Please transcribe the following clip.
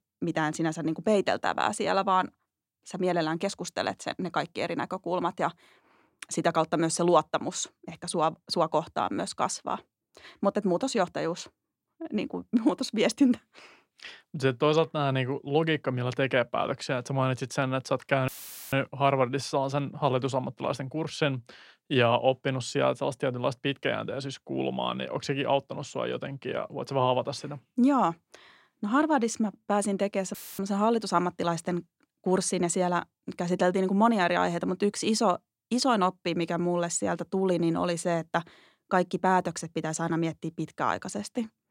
mitään sinänsä niin peiteltävää siellä, vaan sä mielellään keskustelet sen, ne kaikki eri näkökulmat ja sitä kautta myös se luottamus ehkä sua, sua kohtaan myös kasvaa. Mutta että muutosjohtajuus, niin muutosviestintä. Se toisaalta nämä niin logiikka, millä tekee päätöksiä, että sä mainitsit sen, että sä oot käynyt Harvardissa sen hallitusammattilaisten kurssin ja oppinut sieltä sellaista tietynlaista pitkäjänteisyyskulmaa, siis niin onko sekin auttanut sua jotenkin ja voit se vähän avata sitä? Joo. No Harvardissa mä pääsin tekemään sellaisen hallitusammattilaisten kurssin ja siellä käsiteltiin niin monia eri aiheita, mutta yksi iso, isoin oppi, mikä mulle sieltä tuli, niin oli se, että kaikki päätökset pitäisi aina miettiä pitkäaikaisesti.